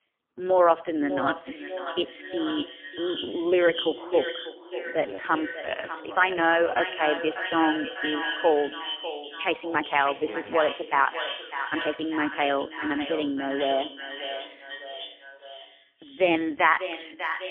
more often than not, it's the l- lyrical hook that yeah. comes first. Right. If I know, okay, this song is called Chasing My Tail, this mm-hmm. is what it's about. I'm chasing my tail and I'm getting nowhere. Then that